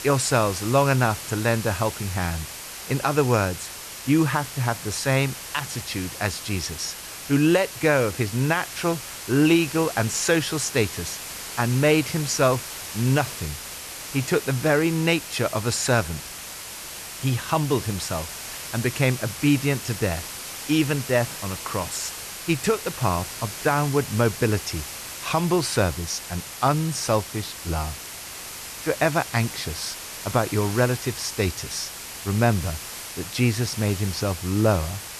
yourselves long enough to lend a helping hand. In other words, you have to have the same attitude as Jesus, who let go of his natural, legal, and social status and made himself nothing. He took the very nature of a servant, he humbled himself. And became obedient to death, even death on a cross, He took the path of downward mobility, humble service, and unselfish love. If you're ever anxious about your relative status, remember that Jesus made himself lower